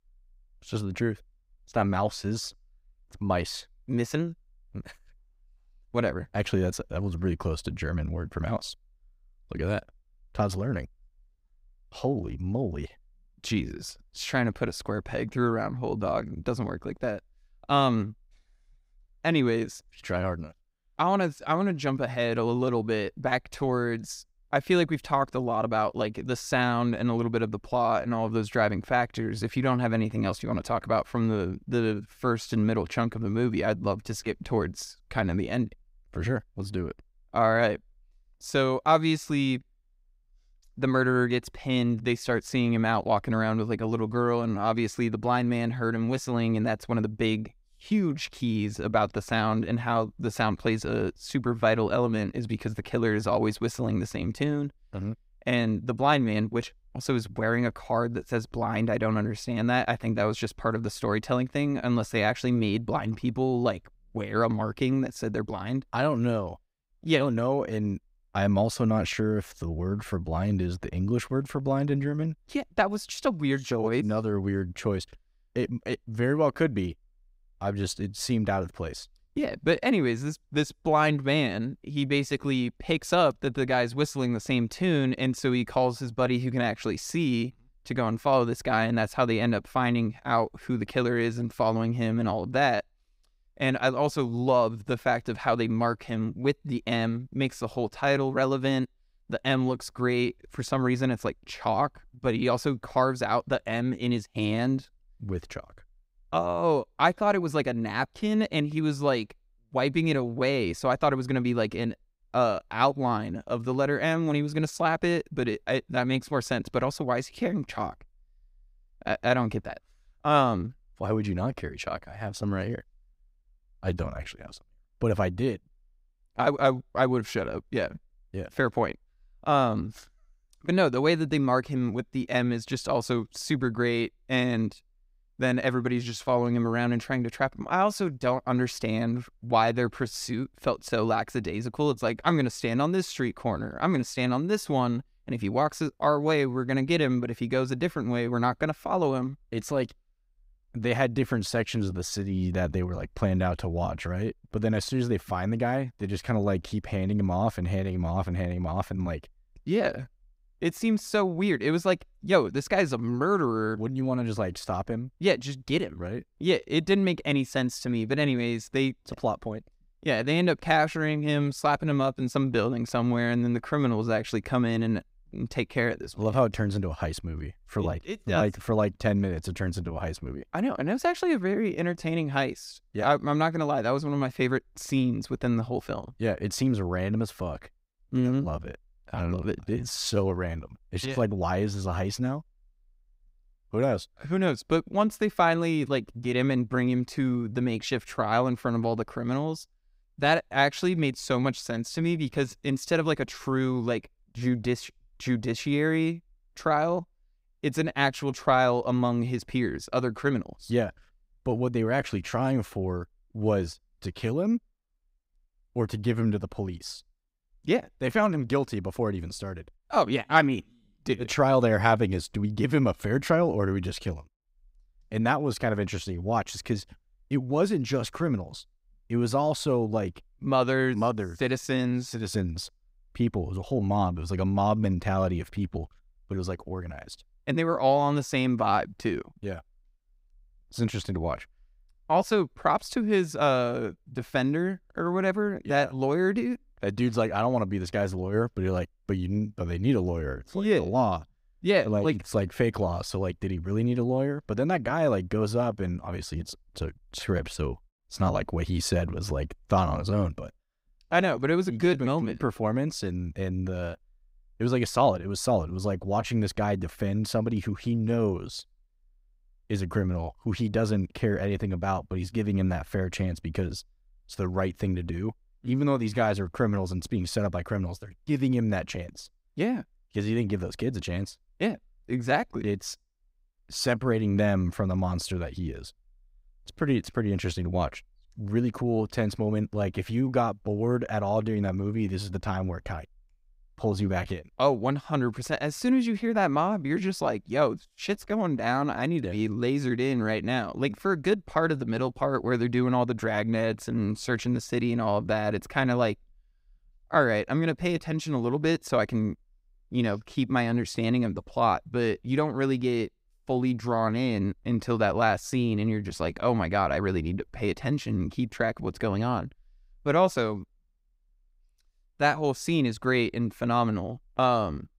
It's just the truth. It's not mouses, It's mice. Missing? Whatever. Actually, that's that was really close to German word for mouse. Oh. Look at that. Todd's learning. Holy moly. Jesus. He's trying to put a square peg through a round hole dog. It doesn't work like that. Um anyways, try hard enough. I want, to, I want to jump ahead a little bit back towards i feel like we've talked a lot about like the sound and a little bit of the plot and all of those driving factors if you don't have anything else you want to talk about from the the first and middle chunk of the movie i'd love to skip towards kind of the end for sure let's do it all right so obviously the murderer gets pinned they start seeing him out walking around with like a little girl and obviously the blind man heard him whistling and that's one of the big huge keys about the sound and how the sound plays a super vital element is because the killer is always whistling the same tune mm-hmm. and the blind man which also is wearing a card that says blind i don't understand that i think that was just part of the storytelling thing unless they actually made blind people like wear a marking that said they're blind i don't know yeah I don't know. and i am also not sure if the word for blind is the english word for blind in german yeah that was just a weird choice another weird choice it, it very well could be i've just it seemed out of place yeah but anyways this this blind man he basically picks up that the guy's whistling the same tune and so he calls his buddy who can actually see to go and follow this guy and that's how they end up finding out who the killer is and following him and all of that and i also love the fact of how they mark him with the m makes the whole title relevant the m looks great for some reason it's like chalk but he also carves out the m in his hand with chalk oh i thought it was like a napkin and he was like wiping it away so i thought it was going to be like an uh outline of the letter m when he was going to slap it but it, it, that makes more sense but also why is he carrying chalk I, I don't get that um why would you not carry chalk i have some right here i don't actually have some but if i did i, I, I would have shut up yeah yeah fair point um but no the way that they mark him with the m is just also super great and then everybody's just following him around and trying to trap him i also don't understand why their pursuit felt so laxadaisical it's like i'm going to stand on this street corner i'm going to stand on this one and if he walks our way we're going to get him but if he goes a different way we're not going to follow him it's like they had different sections of the city that they were like planned out to watch right but then as soon as they find the guy they just kind of like keep handing him off and handing him off and handing him off and like yeah it seems so weird. It was like, yo, this guy's a murderer. Wouldn't you want to just like stop him? Yeah, just get him right. Yeah, it didn't make any sense to me. But anyways, they it's a plot point. Yeah, they end up capturing him, slapping him up in some building somewhere, and then the criminals actually come in and, and take care of this. I love how it turns into a heist movie for it, like, it like, for like ten minutes. It turns into a heist movie. I know, and it was actually a very entertaining heist. Yeah, I, I'm not gonna lie, that was one of my favorite scenes within the whole film. Yeah, it seems random as fuck. Mm-hmm. I love it. I don't, I don't know. know but, it's yeah. so random. It's yeah. just like why is this a heist now? Who knows? Who knows? But once they finally like get him and bring him to the makeshift trial in front of all the criminals, that actually made so much sense to me because instead of like a true like judici judiciary trial, it's an actual trial among his peers, other criminals. Yeah. But what they were actually trying for was to kill him or to give him to the police. Yeah, they found him guilty before it even started. Oh, yeah. I mean, dude. the trial they're having is do we give him a fair trial or do we just kill him? And that was kind of interesting to watch because it wasn't just criminals. It was also like mothers, mothers, citizens, citizens, people. It was a whole mob. It was like a mob mentality of people, but it was like organized. And they were all on the same vibe, too. Yeah. It's interesting to watch. Also, props to his uh defender or whatever yeah. that lawyer dude. That dude's like, I don't want to be this guy's lawyer, but you're like, but you, but they need a lawyer. It's like yeah. the law. Yeah, like, like it's like fake law. So like, did he really need a lawyer? But then that guy like goes up, and obviously it's, it's a trip, So it's not like what he said was like thought on his own. But I know, but it was a good, good moment performance, and and the uh, it was like a solid. It was solid. It was like watching this guy defend somebody who he knows is a criminal who he doesn't care anything about, but he's giving him that fair chance because it's the right thing to do. Even though these guys are criminals and it's being set up by criminals, they're giving him that chance. Yeah. Because he didn't give those kids a chance. Yeah. Exactly. It's separating them from the monster that he is. It's pretty it's pretty interesting to watch. Really cool, tense moment. Like if you got bored at all during that movie, this is the time where Kite kind of Pulls you back in. Oh, 100%. As soon as you hear that mob, you're just like, yo, shit's going down. I need to be lasered in right now. Like, for a good part of the middle part where they're doing all the dragnets and searching the city and all of that, it's kind of like, all right, I'm going to pay attention a little bit so I can, you know, keep my understanding of the plot. But you don't really get fully drawn in until that last scene. And you're just like, oh my God, I really need to pay attention and keep track of what's going on. But also, that whole scene is great and phenomenal um